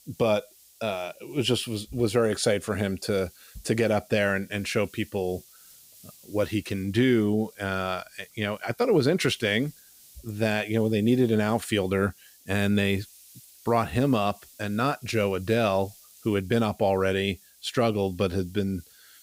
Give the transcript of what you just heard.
but, uh, it was just, was, was very exciting for him to, to get up there and, and show people what he can do. Uh, you know, I thought it was interesting that, you know, they needed an outfielder and they brought him up and not Joe Adele. Who had been up already struggled, but had been,